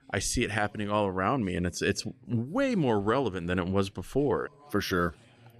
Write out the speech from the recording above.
I see it happening all around me, and it's it's way more relevant than it was before, for sure.